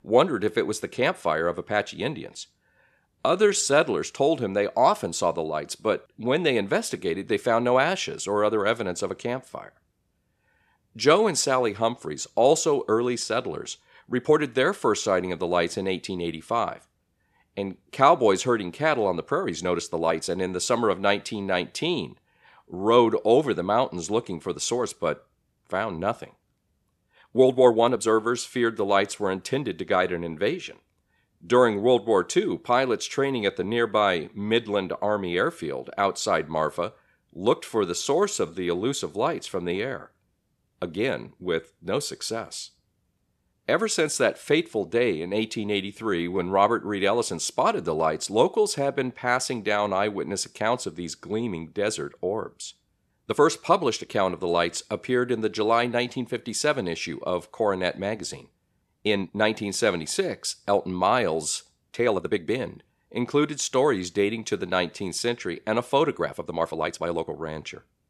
wondered if it was the campfire of apache indians other settlers told him they often saw the lights but when they investigated they found no ashes or other evidence of a campfire joe and sally humphreys also early settlers Reported their first sighting of the lights in 1885. And cowboys herding cattle on the prairies noticed the lights and in the summer of 1919 rode over the mountains looking for the source but found nothing. World War I observers feared the lights were intended to guide an invasion. During World War II, pilots training at the nearby Midland Army Airfield outside Marfa looked for the source of the elusive lights from the air, again with no success. Ever since that fateful day in 1883 when Robert Reed Ellison spotted the lights, locals have been passing down eyewitness accounts of these gleaming desert orbs. The first published account of the lights appeared in the July 1957 issue of Coronet Magazine. In 1976, Elton Miles' Tale of the Big Bend included stories dating to the 19th century and a photograph of the Marfa lights by a local rancher.